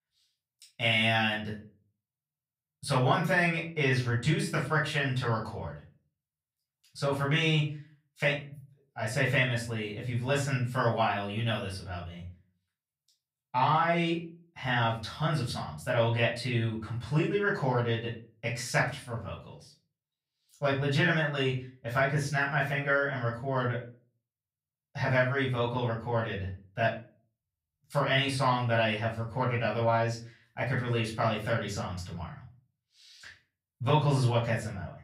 And so, one thing is reduce the friction to record. So, for me, I say famously, if you've listened for a while, you know this about me. I have tons of songs that I will get to completely recorded, except for vocals. Like, legitimately, if I could snap my finger and record, have every vocal recorded that for any song that I have recorded otherwise, I could release probably 30 songs tomorrow. Vocals is what gets in my way.